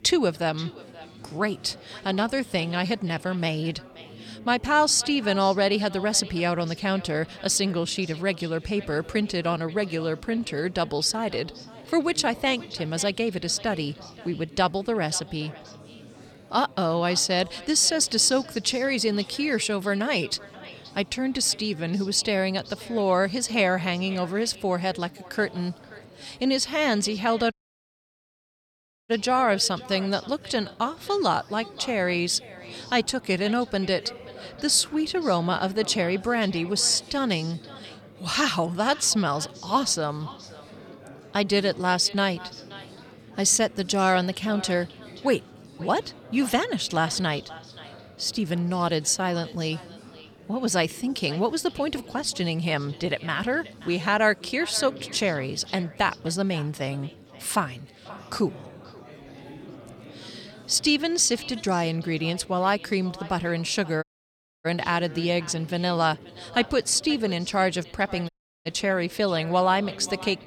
two of them. Great! Another thing I had never made. My pal Stephen already had the recipe out on the counter, a single sheet of regular paper printed on a regular printer, double sided, for which I thanked him as I gave it a study. We would double the recipe. Uh oh, I said, this says to soak the cherries in the kirsch overnight. I turned to Stephen, who was staring at the floor, his hair hanging over his forehead like a curtain. In his hands he held out a jar of something that looked an awful lot like cherries. I took it and opened it. The sweet aroma of the cherry brandy was stunning. Wow, that smells awesome! I did it last night. I set the jar on the counter. Wait, what? You vanished last night. Stephen nodded silently. What was I thinking? What was the point of questioning him? Did it matter? We had our keir soaked cherries, and that was the main thing. Fine. Cool. Stephen sifted dry ingredients while I creamed the butter and sugar and added the eggs and vanilla. I put Stephen in charge of prepping the cherry filling while I mixed the cake